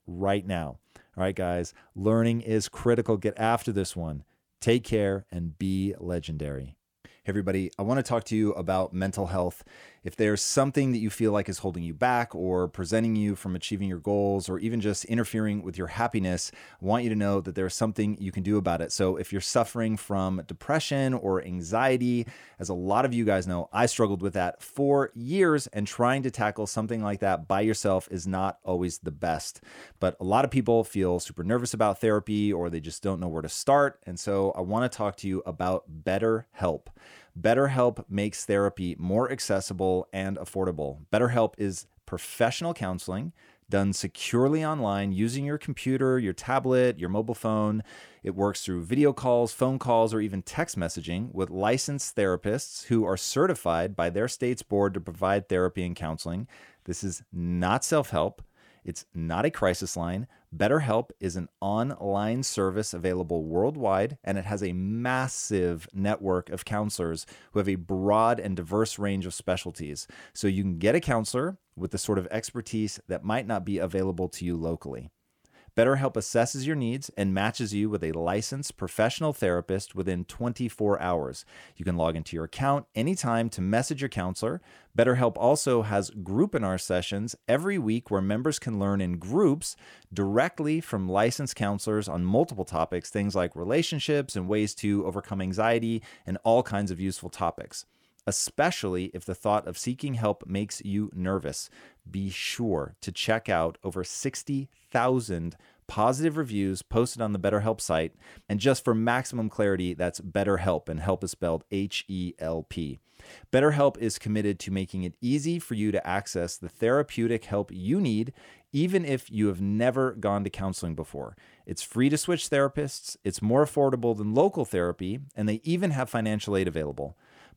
right now. Right, guys, learning is critical. Get after this one. Take care and be legendary. Hey everybody, I want to talk to you about mental health. If there's something that you feel like is holding you back or presenting you from achieving your goals or even just interfering with your happiness, I want you to know that there's something you can do about it. So if you're suffering from depression or anxiety, as a lot of you guys know, I struggled with that for years. And trying to tackle something like that by yourself is not always the best. But a lot of people feel super nervous about therapy or they just don't know where to start. And so I want to talk to you about better help. BetterHelp makes therapy more accessible and affordable. BetterHelp is professional counseling done securely online using your computer, your tablet, your mobile phone. It works through video calls, phone calls, or even text messaging with licensed therapists who are certified by their state's board to provide therapy and counseling. This is not self help. It's not a crisis line. BetterHelp is an online service available worldwide, and it has a massive network of counselors who have a broad and diverse range of specialties. So you can get a counselor with the sort of expertise that might not be available to you locally. BetterHelp assesses your needs and matches you with a licensed professional therapist within 24 hours. You can log into your account anytime to message your counselor. BetterHelp also has group in our sessions every week where members can learn in groups directly from licensed counselors on multiple topics, things like relationships and ways to overcome anxiety and all kinds of useful topics. Especially if the thought of seeking help makes you nervous, be sure to check out over 60,000 positive reviews posted on the BetterHelp site. And just for maximum clarity, that's BetterHelp, and help is spelled H E L P. BetterHelp is committed to making it easy for you to access the therapeutic help you need, even if you have never gone to counseling before. It's free to switch therapists, it's more affordable than local therapy, and they even have financial aid available